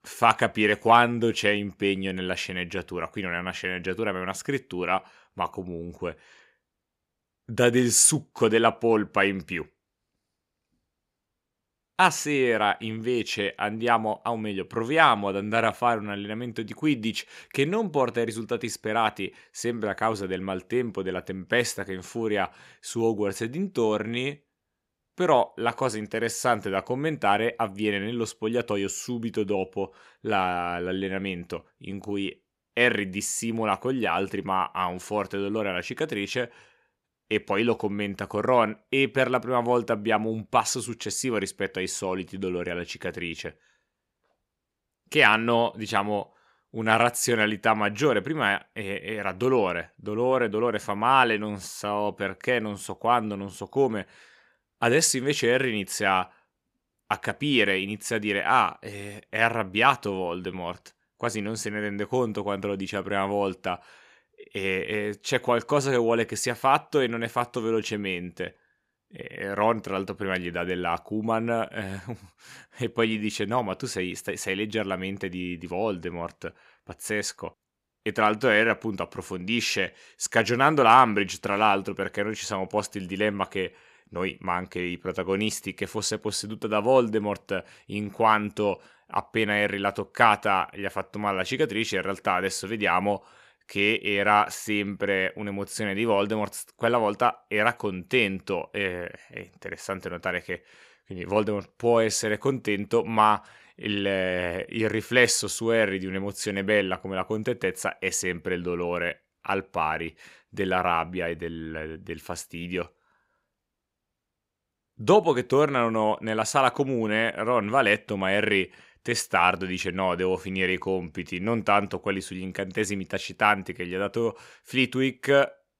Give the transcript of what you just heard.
fa capire quando c'è impegno nella sceneggiatura. Qui non è una sceneggiatura, ma è una scrittura, ma comunque dà del succo della polpa in più. A sera, invece, andiamo, ah, o meglio, proviamo ad andare a fare un allenamento di Quidditch che non porta ai risultati sperati, sempre a causa del maltempo, della tempesta che infuria su Hogwarts e dintorni, però la cosa interessante da commentare avviene nello spogliatoio subito dopo la, l'allenamento, in cui Harry dissimula con gli altri ma ha un forte dolore alla cicatrice e poi lo commenta con Ron e per la prima volta abbiamo un passo successivo rispetto ai soliti dolori alla cicatrice, che hanno diciamo una razionalità maggiore. Prima era dolore, dolore, dolore fa male, non so perché, non so quando, non so come. Adesso invece Harry inizia a capire, inizia a dire Ah, è arrabbiato Voldemort. Quasi non se ne rende conto quando lo dice la prima volta. E, e c'è qualcosa che vuole che sia fatto e non è fatto velocemente. E Ron tra l'altro prima gli dà della Kuman, eh, e poi gli dice No, ma tu sai leggere la mente di, di Voldemort. Pazzesco. E tra l'altro Harry appunto approfondisce scagionando la Ambridge, tra l'altro perché noi ci siamo posti il dilemma che noi ma anche i protagonisti che fosse posseduta da Voldemort in quanto appena Harry l'ha toccata gli ha fatto male la cicatrice, in realtà adesso vediamo che era sempre un'emozione di Voldemort, quella volta era contento, eh, è interessante notare che Voldemort può essere contento ma il, il riflesso su Harry di un'emozione bella come la contentezza è sempre il dolore al pari della rabbia e del, del fastidio. Dopo che tornano nella sala comune, Ron va a letto, ma Harry Testardo dice: No, devo finire i compiti. Non tanto quelli sugli incantesimi tacitanti che gli ha dato Flitwick,